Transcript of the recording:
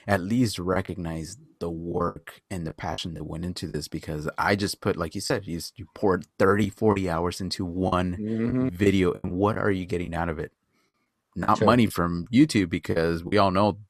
at least recognize the work and the passion that went into this because I just put, like you said, you, you poured 30, 40 hours into one mm-hmm. video. And what are you getting out of it? Not sure. money from YouTube, because we all know